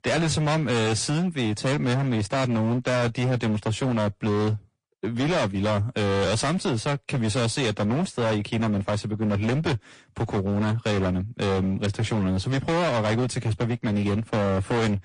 Det er lidt som om, øh, siden vi talte med ham i starten af ugen, der er de her demonstrationer blevet vildere og vildere. Øh, og samtidig så kan vi så også se, at der er nogle steder i Kina, man faktisk har begyndt at lempe på coronareglerne, øh, restriktionerne. Så vi prøver at række ud til Kasper Wigman igen for at få en,